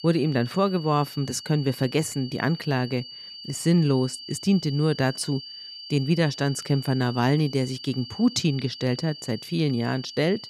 wurde ihm dann vorgeworfen, das können wir vergessen, die Anklage ist sinnlos, es diente nur dazu, den Widerstandskämpfer Nawalny, der sich gegen Putin gestellt hat, seit vielen Jahren stellt